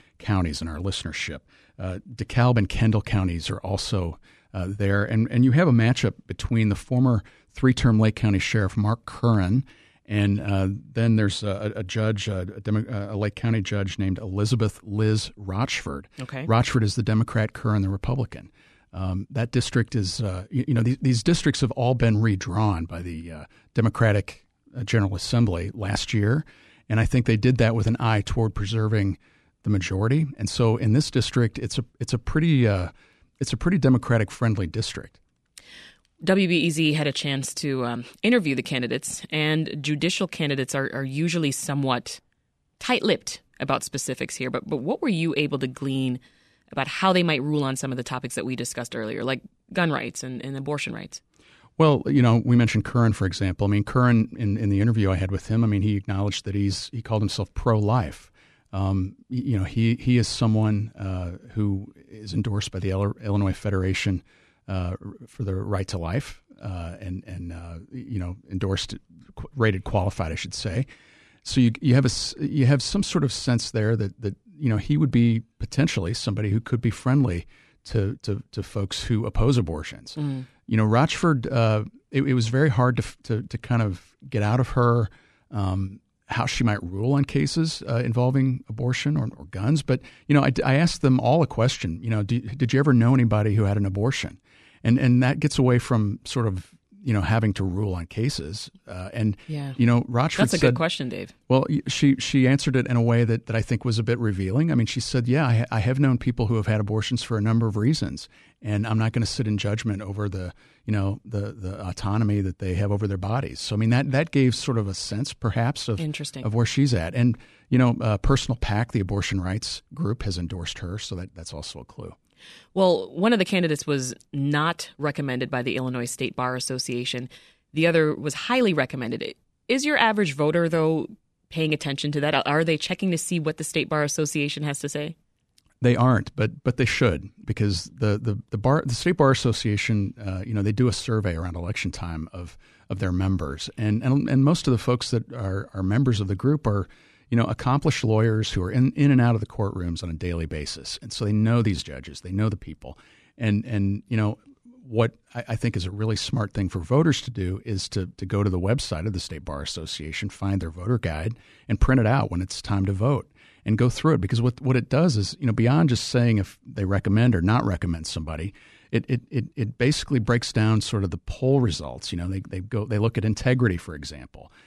counties in our listenership. Uh, DeKalb and Kendall counties are also uh, there. And and you have a matchup between the former three term Lake County Sheriff Mark Curran, and uh, then there's a, a judge, a, a, Demo- a Lake County judge named Elizabeth Liz Rochford. Okay. Rochford is the Democrat, Curran the Republican. Um, that district is, uh, you, you know, these, these districts have all been redrawn by the uh, Democratic uh, General Assembly last year. And I think they did that with an eye toward preserving. The majority and so in this district it's a, it's a pretty, uh, pretty democratic friendly district wbez had a chance to um, interview the candidates and judicial candidates are, are usually somewhat tight-lipped about specifics here but, but what were you able to glean about how they might rule on some of the topics that we discussed earlier like gun rights and, and abortion rights well you know we mentioned curran for example i mean curran in, in the interview i had with him i mean he acknowledged that he's he called himself pro-life um, you know, he he is someone uh, who is endorsed by the Illinois Federation uh, for the Right to Life, uh, and and uh, you know, endorsed, rated qualified, I should say. So you you have a you have some sort of sense there that that you know he would be potentially somebody who could be friendly to to to folks who oppose abortions. Mm-hmm. You know, Rochford, uh, it, it was very hard to, to to kind of get out of her. Um, how she might rule on cases uh, involving abortion or, or guns, but you know, I, I asked them all a question. You know, do, did you ever know anybody who had an abortion, and and that gets away from sort of you know having to rule on cases uh, and yeah. you know said... that's a said, good question dave well she, she answered it in a way that, that i think was a bit revealing i mean she said yeah I, ha- I have known people who have had abortions for a number of reasons and i'm not going to sit in judgment over the you know the the autonomy that they have over their bodies so i mean that, that gave sort of a sense perhaps of interesting of where she's at and you know uh, personal pack the abortion rights group has endorsed her so that, that's also a clue well, one of the candidates was not recommended by the Illinois State Bar Association. The other was highly recommended. Is your average voter though paying attention to that? Are they checking to see what the state bar association has to say they aren 't but, but they should because the, the, the bar the state bar association uh, you know they do a survey around election time of of their members and and, and most of the folks that are are members of the group are you know accomplished lawyers who are in, in and out of the courtrooms on a daily basis and so they know these judges they know the people and and you know what i, I think is a really smart thing for voters to do is to, to go to the website of the state bar association find their voter guide and print it out when it's time to vote and go through it because what, what it does is you know beyond just saying if they recommend or not recommend somebody it, it it basically breaks down sort of the poll results. You know, they they go they look at integrity, for example.